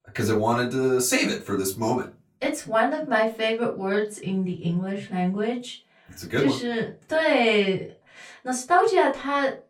I wanted to save it for this moment. It's one of my favorite words in the English language. It's a good